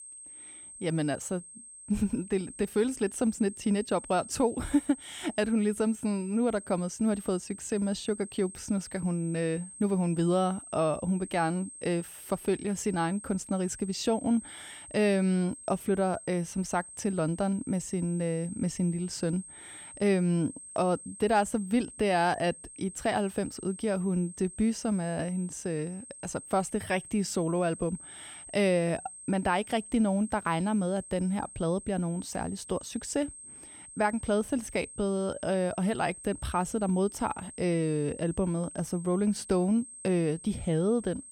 Jamen altså... Det, det, føles lidt som sådan et teenageoprør 2, at hun ligesom sådan, nu er der kommet, nu har de fået succes med Sugar Cubes, nu, skal hun, øh, nu vil hun videre, og hun vil gerne øh, forfølge sin egen kunstneriske vision, øh, og flytter øh, som sagt til London med sin, øh, med sin lille søn. Øh, og det der er så vildt, det er, at i 93 udgiver hun debut, som er hendes øh, altså første rigtige soloalbum, øh, men der er ikke rigtig nogen, der regner med, at den her plade bliver nogen særlig stor succes. Hverken pladeselskabet, øh, og heller ikke den presse, der modtager øh, albummet. Altså Rolling Stone, øh, de havde den.